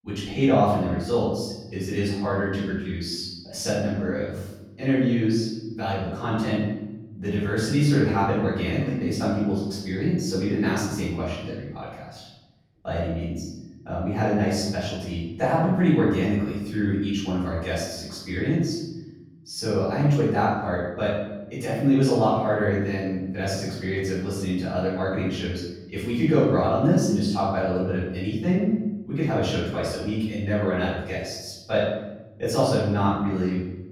which paid off in the results is it is harder to produce a set number of interviews, valuable content. The diversity sort of happened organically based on people's experience. So we didn't ask the same questions every podcast by any means. Um, we had a nice specialty that happened pretty organically through each one of our guests' experience. So I enjoyed that part, but it definitely was a lot harder than Vanessa's experience of listening to other marketing shows. If we could go broad on this and just talk about a little bit of anything. We could have a show twice a week and never run out of guests, but it's also not really